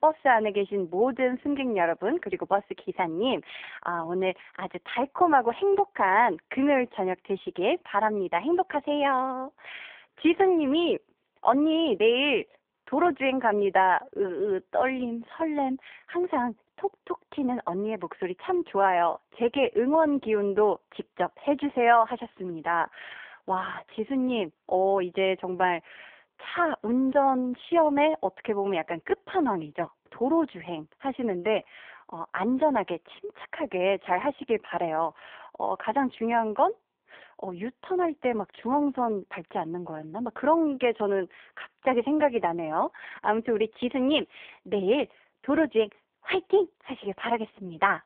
버스 안에 계신 모든 승객 여러분 그리고 버스 기사님 아 오늘 아주 달콤하고 행복한 금요일 저녁 되시길 바랍니다 행복하세요 지수님이 언니 내일 도로주행 갑니다. 으으 떨림 설렘 항상 톡톡 튀는 언니의 목소리 참 좋아요. 제게 응원 기운도 직접 해주세요 하셨습니다. 와 지수님 어, 이제 정말 차 운전 시험에 어떻게 보면 약간 끝판왕이죠. 도로주행 하시는데 어, 안전하게 침착하게 잘 하시길 바래요. 어, 가장 중요한 건 어, 유턴할 때막 중앙선 밟지 않는 거였나? 막 그런 게 저는 갑자기 생각이 나네요. 아무튼 우리 지수님, 내일 도로주행 화이팅! 하시길 바라겠습니다.